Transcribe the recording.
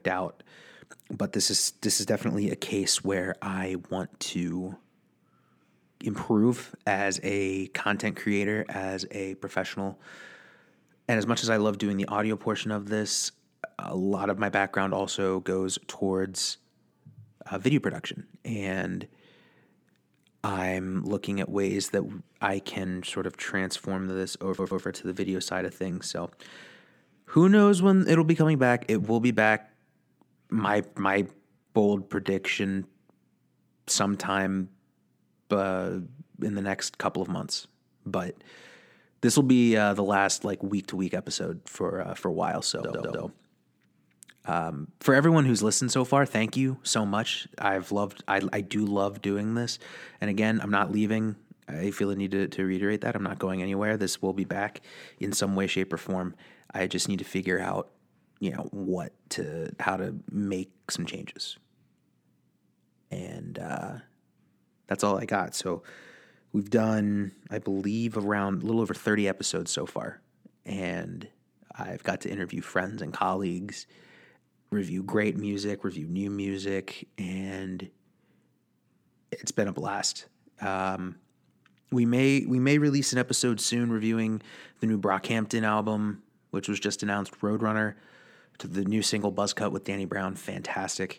out, but this is this is definitely a case where I want to improve as a content creator, as a professional. And as much as I love doing the audio portion of this a lot of my background also goes towards uh, video production, and I'm looking at ways that I can sort of transform this over to the video side of things. So, who knows when it'll be coming back? It will be back. My my bold prediction, sometime uh, in the next couple of months. But this will be uh, the last like week to week episode for uh, for a while. So. Um, for everyone who's listened so far, thank you so much. I've loved, I, I do love doing this. And again, I'm not leaving. I feel the need to, to reiterate that. I'm not going anywhere. This will be back in some way, shape, or form. I just need to figure out, you know, what to, how to make some changes. And uh, that's all I got. So we've done, I believe, around a little over 30 episodes so far. And I've got to interview friends and colleagues. Review great music, review new music, and it's been a blast. Um, we may we may release an episode soon reviewing the new Brockhampton album, which was just announced. Roadrunner to the new single Buzzcut with Danny Brown, fantastic.